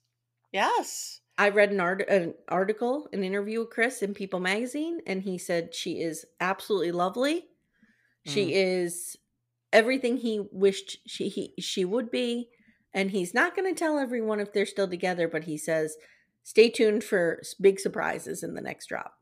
Yes. I read an, art- an article, an interview with Chris in People magazine and he said she is absolutely lovely. Mm-hmm. She is everything he wished she he, she would be and he's not going to tell everyone if they're still together but he says stay tuned for big surprises in the next drop.